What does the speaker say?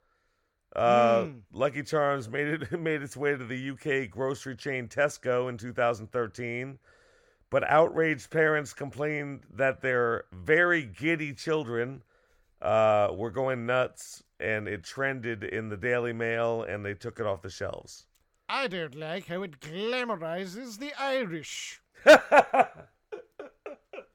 uh, mm. Lucky Charms made it made its way to the UK grocery chain Tesco in 2013, but outraged parents complained that their very giddy children uh, were going nuts, and it trended in the Daily Mail, and they took it off the shelves. I don't like how it glamorizes the Irish.